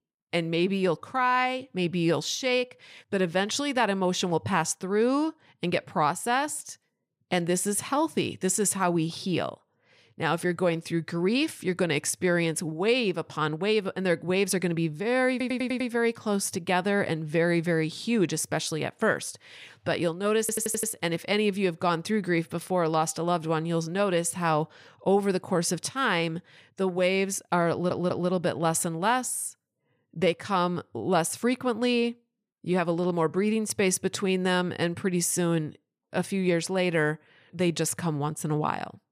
And maybe you'll cry, maybe you'll shake, but eventually that emotion will pass through and get processed. And this is healthy. This is how we heal. Now, if you're going through grief, you're going to experience wave upon wave, and their waves are going to be very, very close together and very, very huge, especially at first. But you'll notice, and if any of you have gone through grief before or lost a loved one, you'll notice how over the course of time, the waves are a little bit less and less. They come less frequently. You have a little more breathing space between them. And pretty soon, a few years later, they just come once in a while.